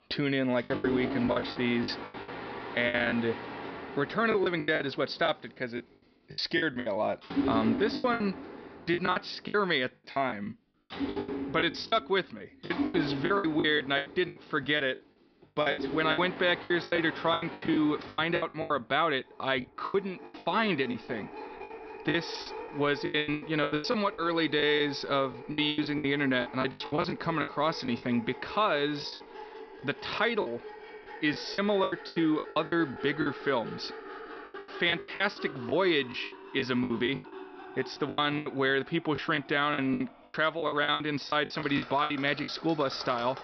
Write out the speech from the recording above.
tune in like every week and watch these and Return of the Living Dead is what stopped it because it scared me a lot. Um, this one did not scare me at the time, but it stuck with me. It was very weird and I didn't forget it. But when I went back years later trying to find out more about it, I couldn't find anything. This was in, you know, the somewhat early days of me using the internet and I just wasn't coming across anything because the title. Is similar to other bigger films. Fantastic Voyage is a movie. It's the one where the people shrink down and travel around inside somebody's body, magic school bus style.